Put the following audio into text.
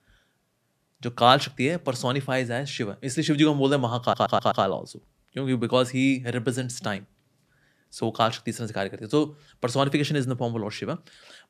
जो काल शक्ति है शिव शिवजी को हम बोलते हैं महाकाल क्योंकि because he represents time so काल शक्ति इस कार्य करती है सो personification is the form of Lord Shiva